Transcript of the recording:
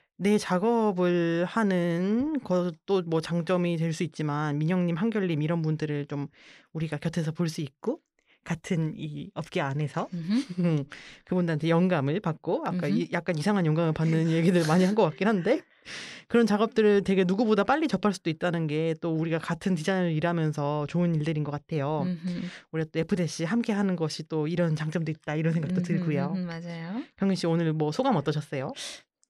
작업을 하는 것도 뭐 장점이 될수 있지만 민영님, 한결님 이런 분들을 좀 우리가 곁에서 볼수 있고. 같은 이 업계 안에서 음, 그분들한테 영감을 받고 아까 이, 약간 이상한 영감을 받는 얘기들 많이 한것 같긴 한데 그런 작업들을 되게 누구보다 빨리 접할 수도 있다는 게또 우리가 같은 디자인을 일하면서 좋은 일들인 것 같아요. 우리 또 F d c 함께하는 것이 또 이런 장점도 있다 이런 생각도 음, 들고요. 음, 맞아요. 경씨 오늘 뭐 소감 어떠셨어요?